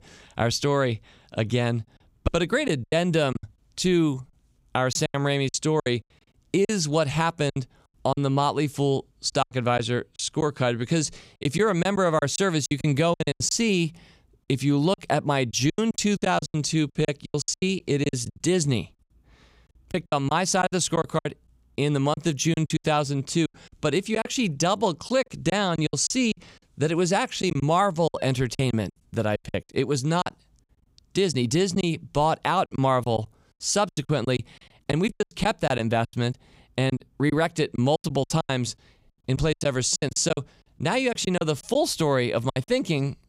our story again but a great addendum to our sam raimi story is what happened on the motley fool stock advisor scorecard because if you're a member of our service you can go in and see if you look at my june 2002 pick you'll see it is disney picked on my side of the scorecard in the month of june 2002 but if you actually double click down you'll see that it was actually marvel entertainment that i picked it was not disney disney bought out marvel subsequently and we've just kept that investment and re-wrecked it multiple times in place ever since so now you actually know the full story of my thinking